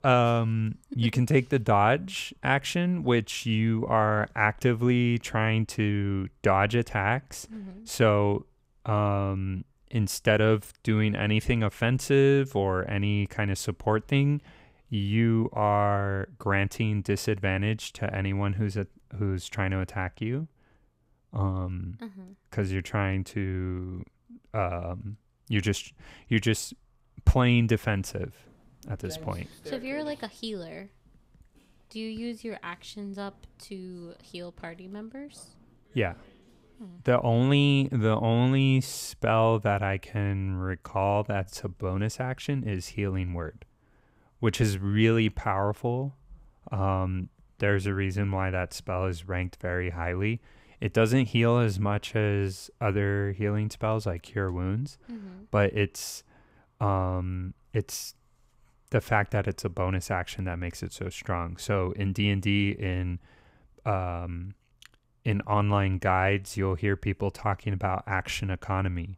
you can take the dodge action, which you are actively trying to dodge attacks. Mm-hmm. So um, instead of doing anything offensive or any kind of support thing, you are granting disadvantage to anyone who's at, who's trying to attack you. Um, because uh-huh. you're trying to, um, you're just you're just playing defensive at this point. So if you're like a healer, do you use your actions up to heal party members? Yeah, oh. the only the only spell that I can recall that's a bonus action is healing word, which is really powerful. Um, there's a reason why that spell is ranked very highly it doesn't heal as much as other healing spells like cure wounds mm-hmm. but it's um, it's the fact that it's a bonus action that makes it so strong so in d in um in online guides you'll hear people talking about action economy